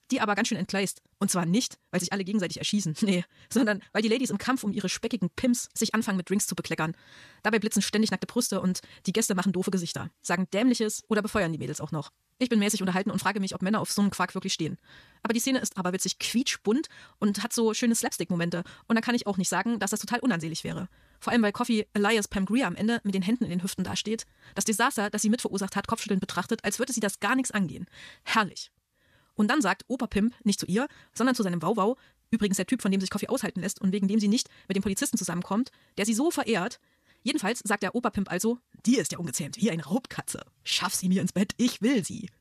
die aber ganz schön entgleist, und zwar nicht, weil sich alle gegenseitig erschießen, nee, sondern weil die Ladies im Kampf um ihre speckigen Pims sich anfangen, mit Drinks zu bekleckern. Dabei blitzen ständig nackte Brüste und die Gäste machen dofe Gesichter. Sagen Dämliches oder befeuern die Mädels auch noch. Ich bin mäßig unterhalten und frage mich, ob Männer auf so einem Quark wirklich stehen. Aber die Szene ist aber witzig quietschbunt und hat so schöne Slapstick-Momente. Und dann kann ich auch nicht sagen, dass das total unansehnlich wäre. Vor allem, weil Coffee Elias Pam Greer am Ende mit den Händen in den Hüften dasteht, das Desaster, das sie mitverursacht hat, kopfschüttelnd betrachtet, als würde sie das gar nichts angehen. Herrlich. Und dann sagt Opa Pimp nicht zu ihr, sondern zu seinem Wauwau, übrigens der Typ, von dem sich Koffee aushalten lässt und wegen dem sie nicht mit dem Polizisten zusammenkommt, der sie so verehrt. Jedenfalls sagt der Opa Pimp also, Die ist ja ungezähmt, wie eine Raubkatze. Schaff sie mir ins Bett, ich will sie.